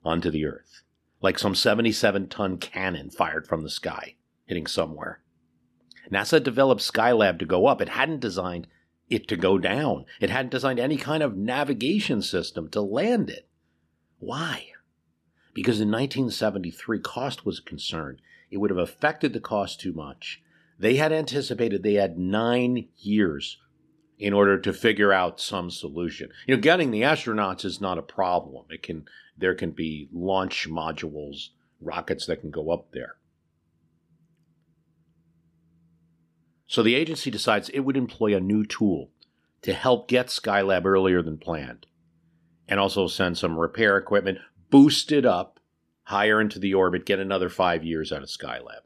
onto the Earth, like some 77 ton cannon fired from the sky, hitting somewhere. NASA developed Skylab to go up. It hadn't designed it to go down, it hadn't designed any kind of navigation system to land it. Why? Because in 1973, cost was a concern. It would have affected the cost too much. They had anticipated they had nine years. In order to figure out some solution. You know, getting the astronauts is not a problem. It can there can be launch modules, rockets that can go up there. So the agency decides it would employ a new tool to help get Skylab earlier than planned, and also send some repair equipment, boost it up higher into the orbit, get another five years out of Skylab.